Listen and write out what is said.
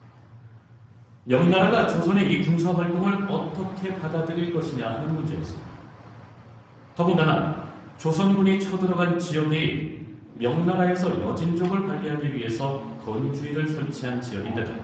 명나라가 조선의 이 군사 활동을 어떻게 받아들일 것이냐 하는 문제였습니다. 더군다나 조선군이 쳐들어간 지역이 명나라에서 여진족을 관리하기 위해서 건주위를 설치한 지역인데다